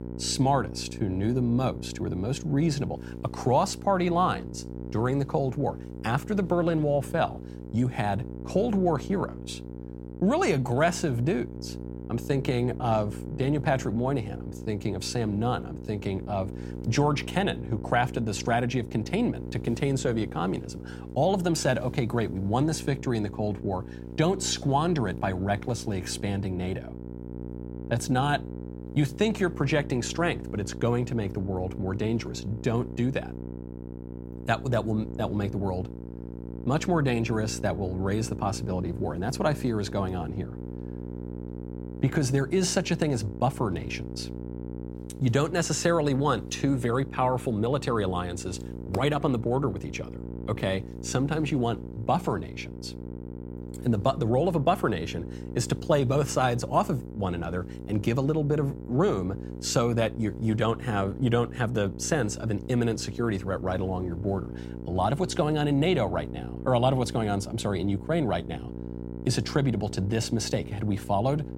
smartest, who knew the most, who were the most reasonable across party lines during the Cold War. After the Berlin Wall fell, you had Cold War heroes, really aggressive dudes. I'm thinking of Daniel Patrick Moynihan. I'm thinking of Sam Nunn. I'm thinking of George Kennan, who crafted the strategy of containment to contain Soviet communism. All of them said, okay, great, we won this victory in the Cold War. Don't squander it by recklessly expanding NATO. That's not, you think you're projecting strength, but it's going to make the world more dangerous. Don't do that. That, that, will, that will make the world much more dangerous. That will raise the possibility of war. And that's what I fear is going on here. Because there is such a thing as buffer nations. You don't necessarily want two very powerful military alliances right up on the border with each other, okay? Sometimes you want buffer nations. And the, the role of a buffer nation is to play both sides off of one another and give a little bit of room so that you, you, don't have, you don't have the sense of an imminent security threat right along your border. A lot of what's going on in NATO right now, or a lot of what's going on, I'm sorry, in Ukraine right now is attributable to this mistake. had we followed